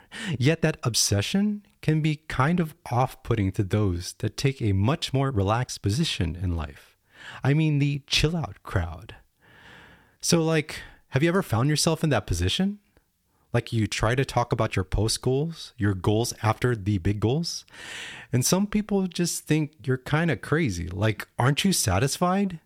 Yet that obsession can be kind of off putting to those that take a much more relaxed position in life. I mean, the chill out crowd. So, like, have you ever found yourself in that position? Like you try to talk about your post goals, your goals after the big goals. And some people just think you're kind of crazy. Like, aren't you satisfied?